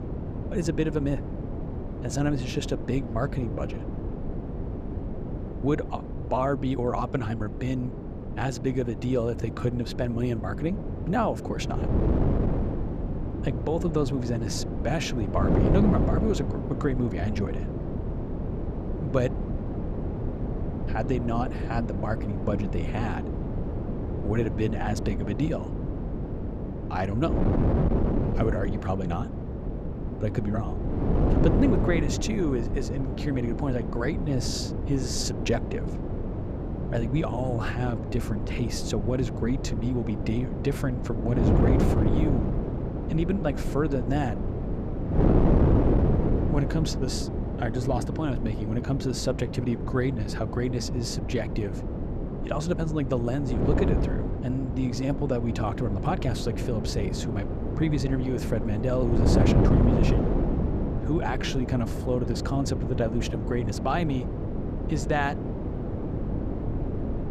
what is a bit of a myth? And sometimes it's just a big marketing budget. Would Barbie or Oppenheimer been as big of a deal if they couldn't have spent money on marketing? No, of course not. Like both of those movies, and especially Barbie. And don't get wrong, Barbie was a great movie. I enjoyed it. But had they not had the marketing budget they had, would it have been as big of a deal? I don't know. I would argue probably not, but I could be wrong but the thing with greatness too is, is and Kira made a good point is that like greatness is subjective right like we all have different tastes so what is great to me will be di- different from what is great for you and even like further than that when it comes to this i just lost the point i was making when it comes to the subjectivity of greatness how greatness is subjective it also depends on like the lens you look at it through and the example that we talked about on the podcast was like philip sace who my previous interview with fred mandel who's a session touring musician who actually kind of floated this concept of the dilution of greatness by me is that